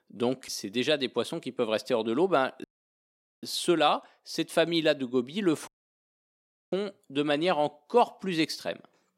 Donc, c'est déjà des poissons qui peuvent rester hors de l'eau. Ben, ceux-là, cette famille-là de gobies, le font de manière encore plus extrême.